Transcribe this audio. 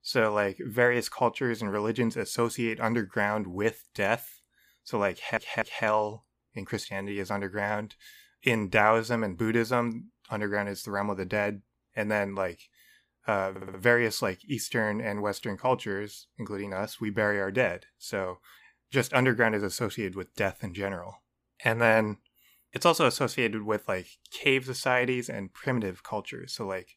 So, like, various cultures and religions associate underground with death. So, like, hell in Christianity is underground. In Taoism and Buddhism, underground is the realm of the dead. And then, like uh, various like Eastern and Western cultures, including us, we bury our dead. So, just underground is associated with death in general. And then, it's also associated with like cave societies and primitive cultures. So, like